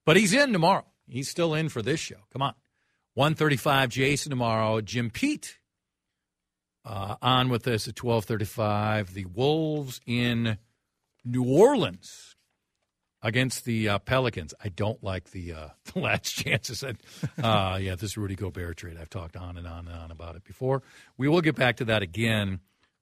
but he's in tomorrow he's still in for this show come on 135 jason tomorrow jim pete uh, on with us at 1235 the wolves in new orleans Against the uh, Pelicans, I don't like the uh, the last chances. Uh, Yeah, this Rudy Gobert trade—I've talked on and on and on about it before. We will get back to that again